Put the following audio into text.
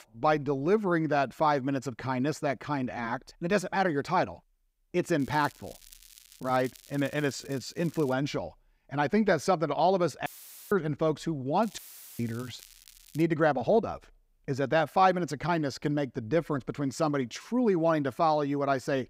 by delivering that five minutes of kindness that kind act and it doesn't matter your title it's impactful right and, it, and it's it's influential and i think that's something that all of us as leaders and folks who want leaders need to grab a hold of is that that five minutes of kindness can make the difference between somebody truly wanting to follow you what i say